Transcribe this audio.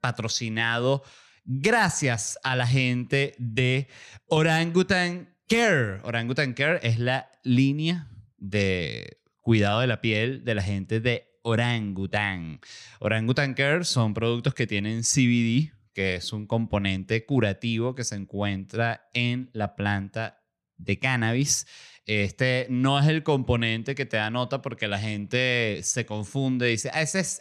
patrocinado gracias a la gente de Orangutan Care. Orangutan Care es la línea de cuidado de la piel de la gente de Orangutan Orangutan Care son productos que tienen CBD que es un componente curativo que se encuentra en la planta de cannabis este no es el componente que te da nota porque la gente se confunde y dice, ah ese es